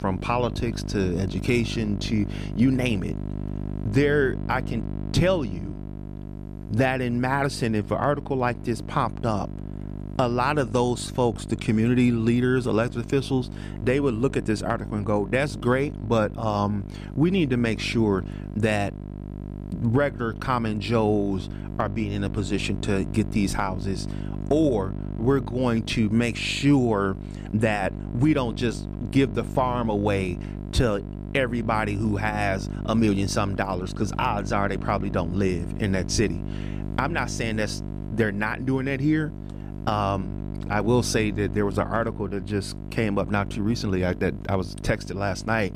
politics to education to you name it. There, I can tell you that in Madison, if an article like this popped up, a lot of those folks, the community leaders, elected officials, they would look at this article and go, that's great, but um, we need to make sure that regular common Joes. Are being in a position to get these houses, or we're going to make sure that we don't just give the farm away to everybody who has a million some dollars, because odds are they probably don't live in that city. I'm not saying that they're not doing that here. Um, I will say that there was an article that just came up not too recently I, that I was texted last night